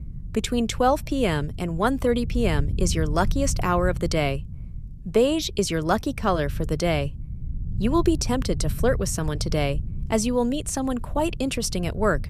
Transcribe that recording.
Between 12 p.m. and 1:30 p.m. is your luckiest hour of the day. Beige is your lucky color for the day you will be tempted to flirt with someone today as you will meet someone quite interesting at work